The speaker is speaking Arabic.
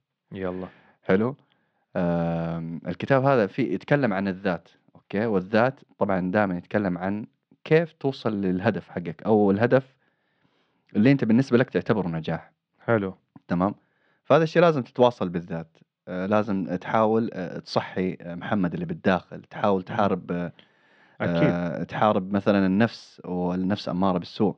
يلا حلو الكتاب هذا في يتكلم عن الذات اوكي والذات طبعا دائما يتكلم عن كيف توصل للهدف حقك او الهدف اللي انت بالنسبه لك تعتبره نجاح حلو تمام فهذا الشيء لازم تتواصل بالذات لازم تحاول تصحي محمد اللي بالداخل، تحاول تحارب تحارب مثلا النفس والنفس اماره بالسوء.